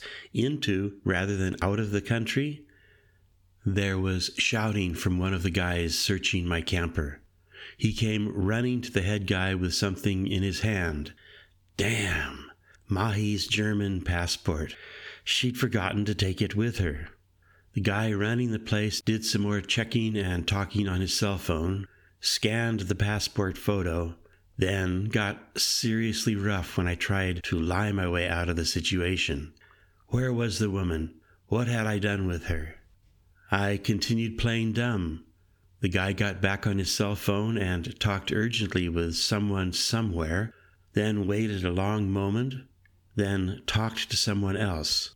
into rather than out of the country? There was shouting from one of the guys searching my camper. He came running to the head guy with something in his hand. Damn! Mahi's German passport. She'd forgotten to take it with her. The guy running the place did some more checking and talking on his cell phone, scanned the passport photo, then got seriously rough when I tried to lie my way out of the situation. Where was the woman? What had I done with her? I continued playing dumb. The guy got back on his cell phone and talked urgently with someone somewhere, then waited a long moment, then talked to someone else.